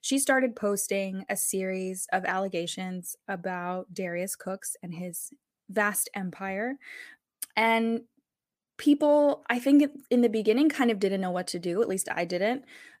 She started posting a series of allegations about Darius Cooks and his vast empire. And people, I think in the beginning, kind of didn't know what to do. at least I didn't.